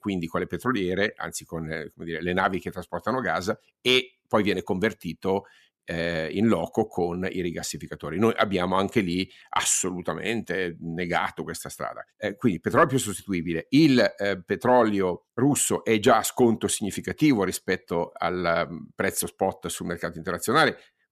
quindi con le petroliere anzi con eh, come dire, le navi che trasportano gas e poi viene convertito eh, in loco con i rigassificatori. Noi abbiamo anche lì assolutamente negato questa strada. Eh, quindi petrolio sostituibile, il eh, petrolio russo è già a sconto significativo rispetto al prezzo spot sul mercato internazionale.